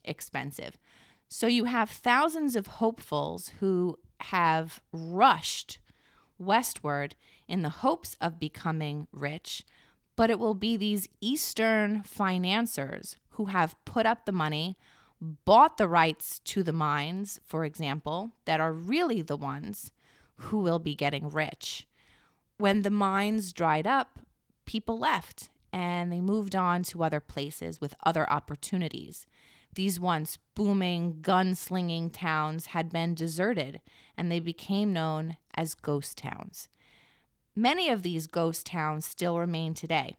expensive. So you have thousands of hopefuls who have rushed westward in the hopes of becoming rich. But it will be these Eastern financiers who have put up the money, bought the rights to the mines, for example, that are really the ones who will be getting rich. When the mines dried up, people left and they moved on to other places with other opportunities. These once booming, gunslinging towns had been deserted and they became known as ghost towns. Many of these ghost towns still remain today.